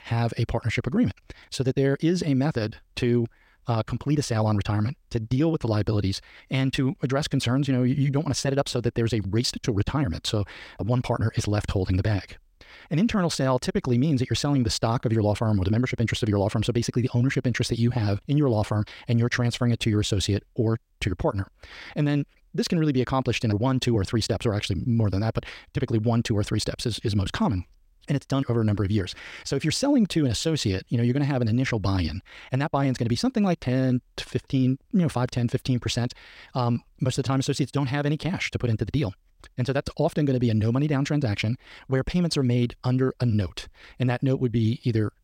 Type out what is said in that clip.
have a partnership agreement so that there is a method to uh, complete a sale on retirement. To deal with the liabilities and to address concerns, you know, you don't want to set it up so that there's a race to retirement. So one partner is left holding the bag. An internal sale typically means that you're selling the stock of your law firm or the membership interest of your law firm. So basically, the ownership interest that you have in your law firm and you're transferring it to your associate or to your partner. And then this can really be accomplished in a one two or three steps or actually more than that but typically one two or three steps is, is most common and it's done over a number of years so if you're selling to an associate you know you're going to have an initial buy-in and that buy in is going to be something like 10 to 15 you know 5 10 15% um, most of the time associates don't have any cash to put into the deal and so that's often going to be a no money down transaction where payments are made under a note and that note would be either